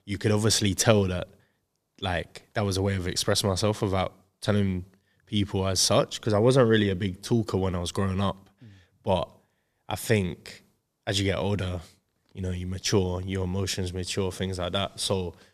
you could obviously tell that, like, that was a way of expressing myself without telling people as such. Because I wasn't really a big talker when I was growing up. Mm. But I think as you get older, you know, you mature, your emotions mature, things like that. So,